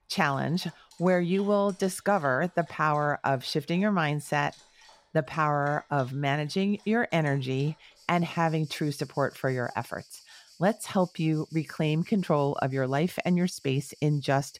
challenge where you will discover the power of shifting your mindset, the power of managing your energy, and having true support for your efforts. Let's help you reclaim control of your life and your space in just